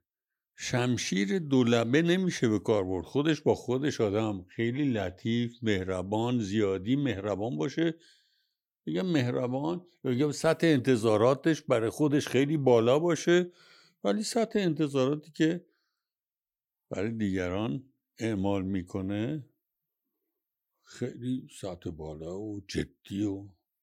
شمشیر لبه نمیشه به کار برد خودش با خودش آدم خیلی لطیف مهربان زیادی مهربان باشه یه مهربان،, مهربان،, مهربان سطح انتظاراتش برای خودش خیلی بالا باشه ولی سطح انتظاراتی که برای دیگران اعمال میکنه خیلی سطح بالا و جدی و